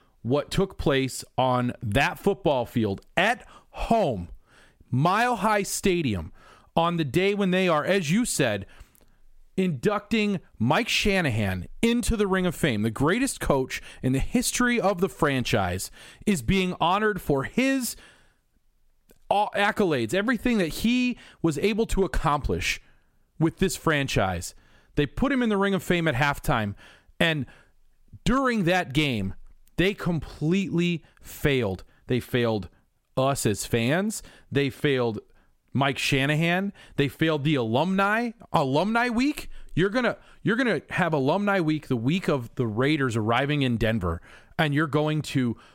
what took place on that football field at home, Mile High Stadium on the day when they are as you said inducting mike shanahan into the ring of fame the greatest coach in the history of the franchise is being honored for his accolades everything that he was able to accomplish with this franchise they put him in the ring of fame at halftime and during that game they completely failed they failed us as fans they failed Mike Shanahan, they failed the alumni alumni week. You're going to you're going to have alumni week the week of the Raiders arriving in Denver and you're going to